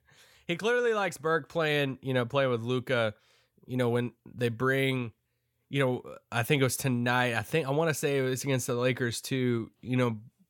He clearly likes Burke playing. You know, play with Luca. You know, when they bring. You know, I think it was tonight. I think I want to say it was against the Lakers too. You know.